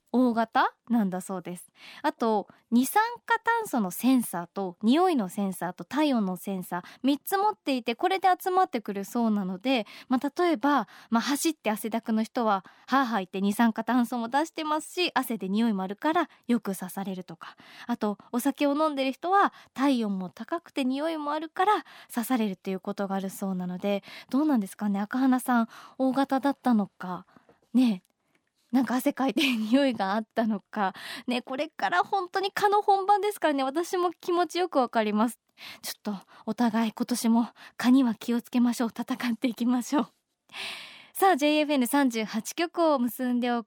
大型なんだそうですあと二酸化炭素のセンサーと匂いのセンサーと体温のセンサー3つ持っていてこれで集まってくるそうなので、まあ、例えば、まあ、走って汗だくの人は歯言って二酸化炭素も出してますし汗で匂いもあるからよく刺されるとかあとお酒を飲んでる人は体温も高くて匂いもあるから刺されるということがあるそうなのでどうなんですかね赤花さん大型だったのかねえ。なんか汗かいて匂いがあったのかねこれから本当に蚊の本番ですからね私も気持ちよくわかりますちょっとお互い今年も蚊には気をつけましょう戦っていきましょうさあ j f n 三十八曲を結んでお